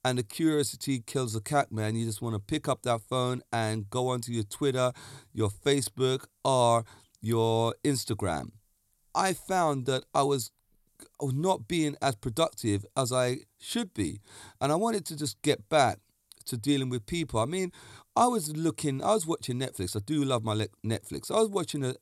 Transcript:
and the curiosity kills the cat, man. You just want to pick up that phone and go onto your Twitter, your Facebook, or your Instagram. I found that I was not being as productive as I should be, and I wanted to just get back to dealing with people. I mean, I was looking, I was watching Netflix. I do love my le- Netflix. I was watching a